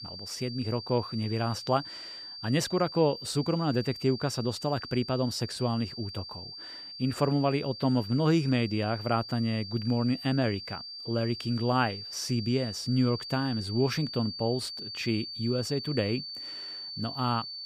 alebo siedmich rokoch nevyrástla a neskôr ako súkromná detektívka sa dostala k prípadom sexuálnych útokov. Informovali o tom v mnohých médiách, vrátane Good Morning America. Larry King Live, CBS, New York Times, Washington Post či USA Today. No a